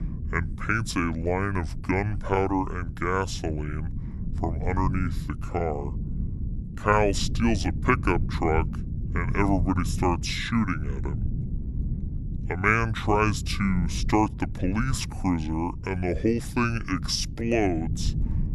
and paints a line of gunpowder and gasoline from underneath the car. Kyle steals a pickup truck and everybody starts shooting at him. A man tries to start the police cruiser and the whole thing explodes,